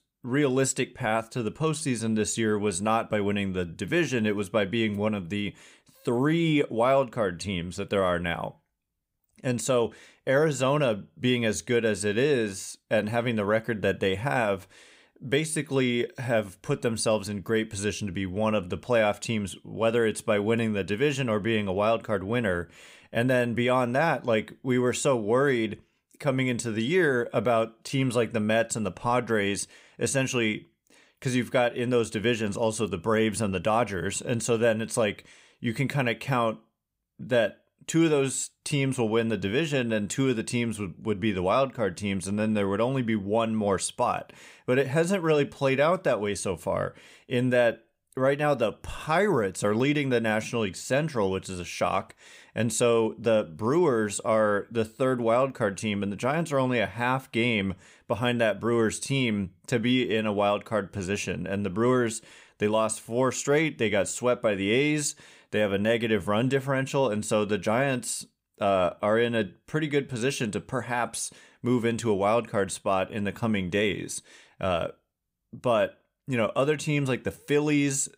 realistic path to the postseason this year was not by winning the division it was by being one of the three wildcard teams that there are now and so arizona being as good as it is and having the record that they have basically have put themselves in great position to be one of the playoff teams whether it's by winning the division or being a wildcard winner and then beyond that like we were so worried Coming into the year, about teams like the Mets and the Padres, essentially, because you've got in those divisions also the Braves and the Dodgers. And so then it's like you can kind of count that two of those teams will win the division and two of the teams would, would be the wildcard teams. And then there would only be one more spot. But it hasn't really played out that way so far, in that Right now, the Pirates are leading the National League Central, which is a shock. And so the Brewers are the third wildcard team, and the Giants are only a half game behind that Brewers team to be in a wild card position. And the Brewers, they lost four straight. They got swept by the A's. They have a negative run differential. And so the Giants uh, are in a pretty good position to perhaps move into a wildcard spot in the coming days. Uh, but you know, other teams like the Phillies,